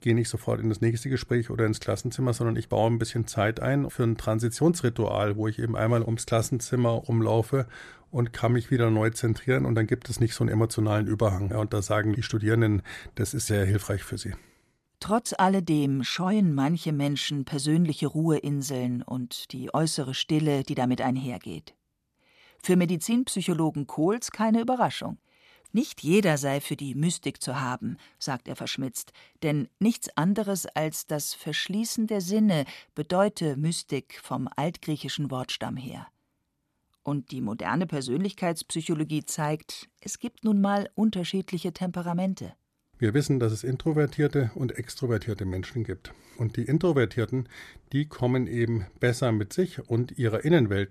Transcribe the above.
gehe nicht sofort in das nächste Gespräch oder ins Klassenzimmer sondern ich baue ein bisschen Zeit ein für ein Transitionsritual wo ich eben einmal ums Klassenzimmer umlaufe und kann mich wieder neu zentrieren und dann gibt es nicht so einen emotionalen Überhang und da sagen die Studierenden das ist sehr hilfreich für sie trotz alledem scheuen manche Menschen persönliche Ruheinseln und die äußere Stille die damit einhergeht für Medizinpsychologen Kohls keine Überraschung nicht jeder sei für die Mystik zu haben, sagt er verschmitzt, denn nichts anderes als das Verschließen der Sinne bedeute Mystik vom altgriechischen Wortstamm her. Und die moderne Persönlichkeitspsychologie zeigt, es gibt nun mal unterschiedliche Temperamente. Wir wissen, dass es introvertierte und extrovertierte Menschen gibt, und die Introvertierten, die kommen eben besser mit sich und ihrer Innenwelt